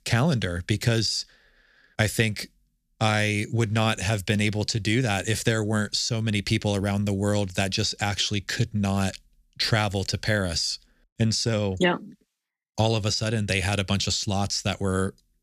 calendar because i think i would not have been able to do that if there weren't so many people around the world that just actually could not travel to paris and so yeah all of a sudden they had a bunch of slots that were